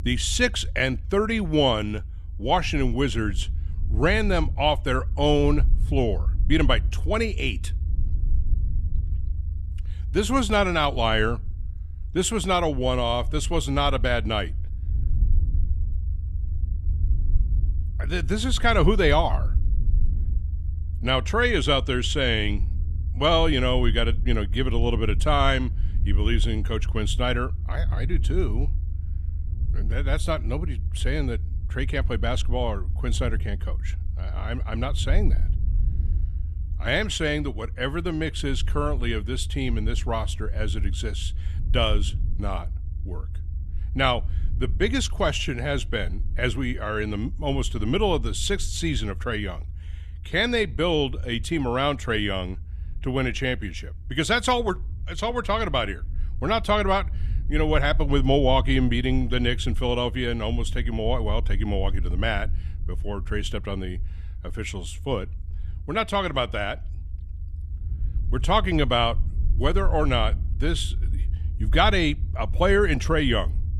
the six and thirty one Washington Wizards ran them off their own floor, beat them by twenty eight. This was not an outlier. This was not a one off. This was not a bad night. This is kind of who they are. Now Trey is out there saying, Well, you know, we gotta, you know, give it a little bit of time. He believes in Coach Quinn Snyder. I, I do too. That's not nobody saying that Trey can't play basketball or Quinn Snyder can't coach. I'm I'm not saying that. I am saying that whatever the mix is currently of this team and this roster as it exists does not work. Now the biggest question has been, as we are in the almost to the middle of the sixth season of Trey Young, can they build a team around Trey Young to win a championship? Because that's all we're that's all we're talking about here. We're not talking about. You know what happened with Milwaukee and beating the Knicks in Philadelphia and almost taking Milwaukee, well, taking Milwaukee to the mat before Trey stepped on the officials' foot. We're not talking about that. We're talking about whether or not this you've got a, a player in Trey Young,